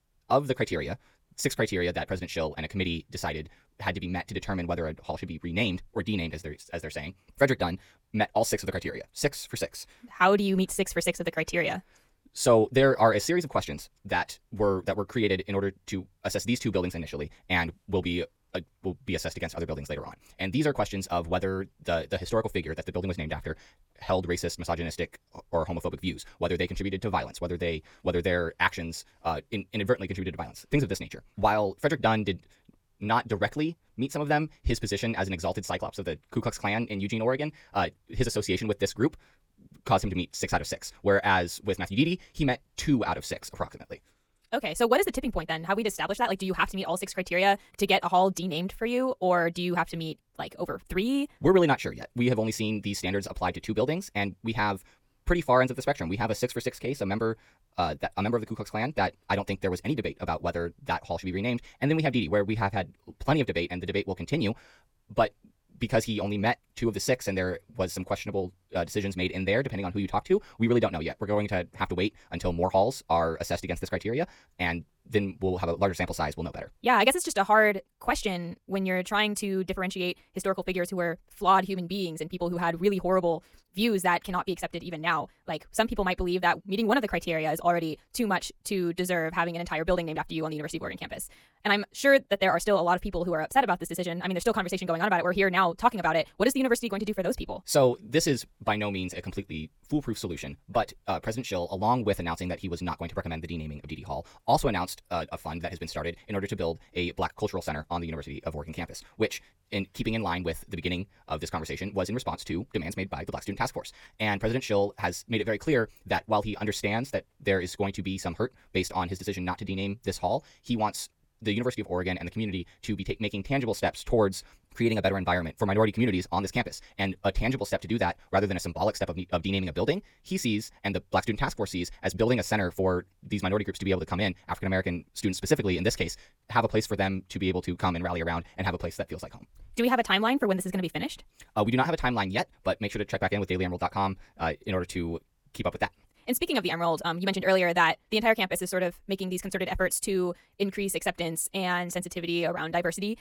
of the criteria, six criteria that President Schill and a committee decided. Had to be met to determine whether a hall should be renamed or denamed, as they're as they're saying. Frederick Dunn met all six of the criteria, six for six. How do you meet six for six of the criteria? So there are a series of questions that were that were created in order to assess these two buildings initially, and will be a will. Be assessed against other buildings later on, and these are questions of whether the the historical figure that the building was named after held racist, misogynistic, or homophobic views; whether they contributed to violence; whether they whether their actions uh, in, inadvertently contributed to violence; things of this nature. While Frederick Dunn did not directly meet some of them, his position as an exalted cyclops of the Ku Klux Klan in Eugene, Oregon, uh, his association with this group caused him to meet six out of six. Whereas with Matthew Deedy, he met two out of six, approximately. Okay. So, what is the tipping point then? Have we established that? Like, do you have to meet all six criteria to get a hall denamed for you, or do you have to meet like over three we're really not sure yet we have only seen these standards applied to two buildings and we have pretty far ends of the spectrum we have a six for six case a member uh, that a member of the ku klux klan that i don't think there was any debate about whether that hall should be renamed and then we have Didi, where we have had plenty of debate and the debate will continue but because he only met two of the six and they're was some questionable uh, decisions made in there, depending on who you talk to? We really don't know yet. We're going to have to wait until more halls are assessed against this criteria, and then we'll have a larger sample size. We'll know better. Yeah, I guess it's just a hard question when you're trying to differentiate historical figures who were flawed human beings and people who had really horrible views that cannot be accepted even now. Like, some people might believe that meeting one of the criteria is already too much to deserve having an entire building named after you on the University of Oregon campus. And I'm sure that there are still a lot of people who are upset about this decision. I mean, there's still conversation going on about it. We're here now talking about it. What is the university going to do for those people? So, this is by no means a completely foolproof solution, but. Uh, President Shill, along with announcing that he was not going to recommend the denaming of DD Hall, also announced uh, a fund that has been started in order to build a Black cultural center on the University of Oregon campus. Which, in keeping in line with the beginning of this conversation, was in response to demands made by the Black Student Task Force. And President Shill has made it very clear that while he understands that there is going to be some hurt. Based on his decision not to dename this hall, he wants the University of Oregon and the community to be ta- making tangible steps towards creating a better environment for minority communities on this campus. And a tangible step to do that, rather than a symbolic step of, ne- of denaming a building, he sees and the Black Student Task Force sees as building a center for these minority groups to be able to come in, African American students specifically in this case. Have a place for them to be able to come and rally around and have a place that feels like home. Do we have a timeline for when this is going to be finished? Uh, we do not have a timeline yet, but make sure to check back in with dailyemerald.com uh, in order to keep up with that. And speaking of the Emerald, um, you mentioned earlier that the entire campus is sort of making these concerted efforts to increase acceptance and sensitivity around diversity.